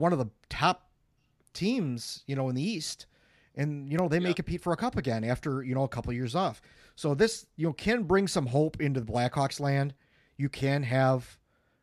one of the top teams you know in the east and you know they may yeah. compete for a cup again after you know a couple of years off so this you know can bring some hope into the blackhawks land you can have